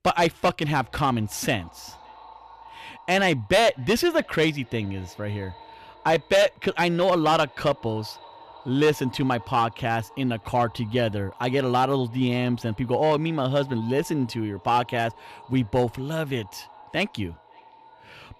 But I fucking have common sense... And I bet... This is the crazy thing is... Right here... I bet... Cause I know a lot of couples... Listen to my podcast... In the car together... I get a lot of those DM's... And people go, Oh me and my husband... Listen to your podcast... We both love it... Thank you...